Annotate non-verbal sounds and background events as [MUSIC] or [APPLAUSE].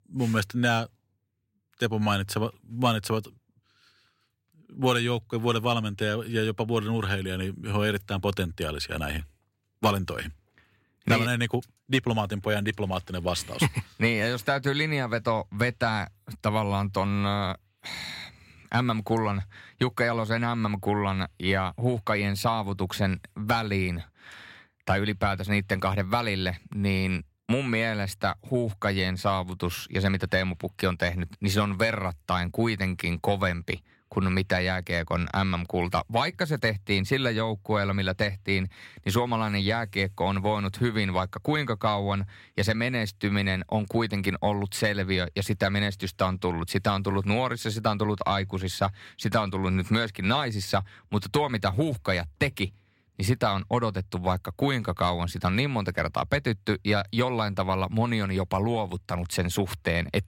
mun mielestä nämä Tepo mainitseva, mainitsevat Vuoden joukkue, vuoden valmentaja ja jopa vuoden urheilija, niin he ovat erittäin potentiaalisia näihin valintoihin. Niin. Tällainen niin kuin diplomaatin pojan diplomaattinen vastaus. [COUGHS] niin, ja jos täytyy linjanveto vetää tavallaan tuon äh, MM-kullan, Jukka kullan ja huuhkajien saavutuksen väliin, tai ylipäätänsä niiden kahden välille, niin – mun mielestä huuhkajien saavutus ja se, mitä Teemu Pukki on tehnyt, niin se on verrattain kuitenkin kovempi kuin mitä jääkiekon MM-kulta. Vaikka se tehtiin sillä joukkueella, millä tehtiin, niin suomalainen jääkiekko on voinut hyvin vaikka kuinka kauan, ja se menestyminen on kuitenkin ollut selviö, ja sitä menestystä on tullut. Sitä on tullut nuorissa, sitä on tullut aikuisissa, sitä on tullut nyt myöskin naisissa, mutta tuo, mitä huuhkajat teki, niin sitä on odotettu vaikka kuinka kauan, sitä on niin monta kertaa petytty ja jollain tavalla moni on jopa luovuttanut sen suhteen,